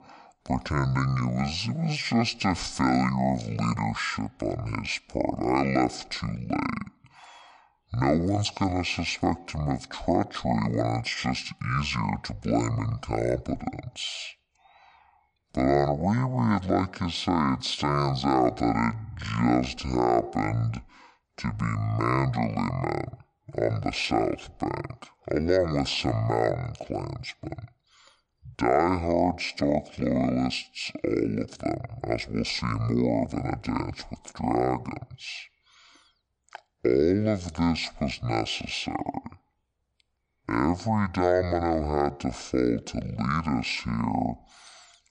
pretending it was it was just a failure of leadership on his part. I left too late. No one's gonna suspect him of treachery when it's just easier to blame incompetence. But on reread, like you say, it stands out that it just happened to be Manderly men on the south bank, along with some mountain clansmen. Diehard, Stark Loyalists, all of them, as we'll see more of in a dance with dragons. All of this was necessary. Every domino had to fall to lead us here,